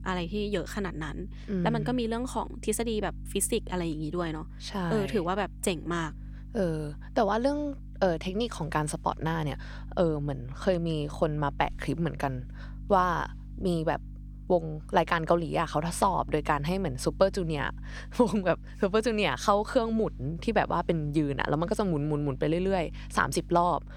อะไรที่เยอะขนาดนั้นแล้วมันก็มีเรื่องของทฤษฎีแบบฟิสิกอะไรอย่างนี้ด้วยเนาะออถือว่าแบบเจ๋งมากเออแต่ว่าเรื่องเออเทคนิคของการสปอร์ตหน้าเนี่ยเออเหมือนเคยมีคนมาแปะคลิปเหมือนกันว่ามีแบบวงรายการเกาหลีอ่ะเขาถ้าสอบโดยการให้เหมือนซูเปอร์จูเนียวงแบบซูเปอร์จูเนียเข้าเครื่องหมุนที่แบบว่าเป็นยืนอะแล้วมันก็จะหมุนหมุนไปเรื่อยๆ30รอบ